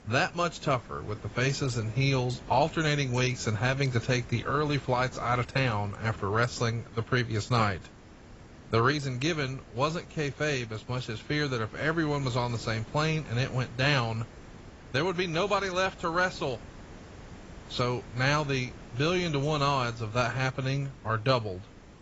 that much tougher with the faces and heels alternating weeks and having to take the early flights out of town after wrestling the previous night. The reason given wasn't kayfabe as much as fear that if everyone was on the same plane and it went down, there would be nobody left to wrestle. So now the billion to one odds of that happening are doubled.